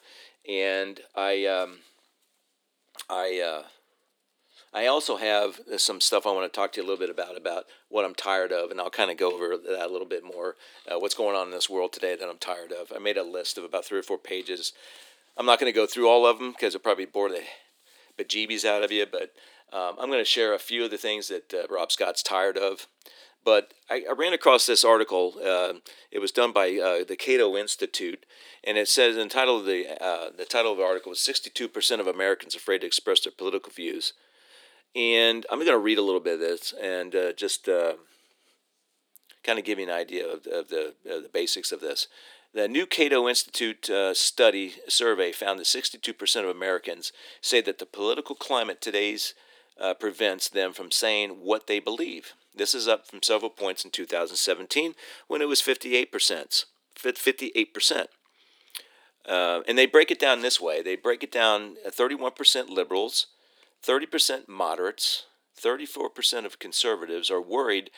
And I, um, I uh, I also have some stuff I want to talk to you a little bit about, about what I'm tired of, and I'll kind of go over that a little bit more. Uh, what's going on in this world today that I'm tired of? I made a list of about three or four pages. I'm not going to go through all of them because it probably bore the bejeebies out of you, but um, I'm going to share a few of the things that uh, Rob Scott's tired of. But I, I ran across this article, uh, it was done by uh, the Cato Institute. And it says, in the, title of the, uh, the title of the article is 62% of Americans Afraid to Express Their Political Views. And I'm going to read a little bit of this and uh, just uh, kind of give you an idea of, of, the, of the basics of this. The new Cato Institute uh, study survey found that 62% of Americans say that the political climate today uh, prevents them from saying what they believe. This is up from several points in 2017 when it was 58%. 58%. Uh, and they break it down this way. They break it down 31% liberals, 30% moderates, 34% of conservatives are worried